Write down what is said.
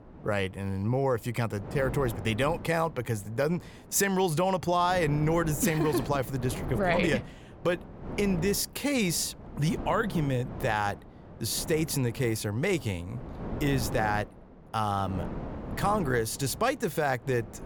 right and more if you count the territories but they don't count because it doesn't same rules don't apply and nor do the same rules apply for the district of right. columbia but in this case the argument that the states in the case are making is that um, congress despite the fact that